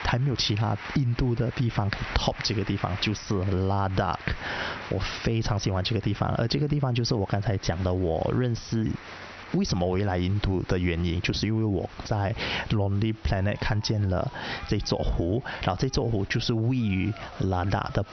还没有其他印度的地方可以 top 这个地方就是拉达克。我非常喜欢这个地方，而这个地方就是我刚才讲的。我认识为什么我来印度的原因，就是因为我在 Lonely Planet 看见了这座湖，然后这座湖就是位于拉达的